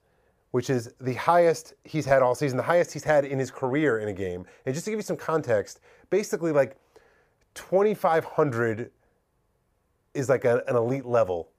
Which is the highest he's had all season, the highest he's had in his career in a game. And just to give you some context, basically, like 2,500 is like a, an elite level